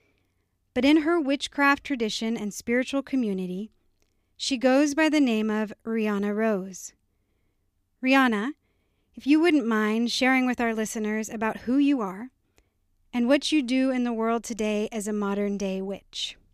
But in her witchcraft tradition and spiritual community, she goes by the name of Rihanna Rose. Rihanna, if you wouldn't mind sharing with our listeners about who you are and what you do in the world today as a modern day witch.